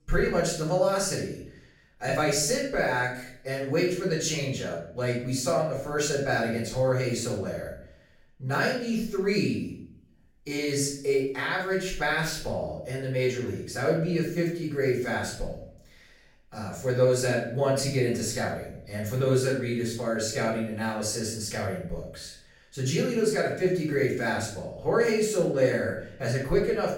pretty much the velocity if I sit back and wait for the changeup, like we saw in the first at bat against Jorge Soler, 93 is an average fastball in the major leagues. That would be a 50 grade fastball uh, for those that want to get into scouting and for those that read as far as scouting analysis and scouting books. So gilito has got a 50-grade fastball. Jorge Soler has a quick enough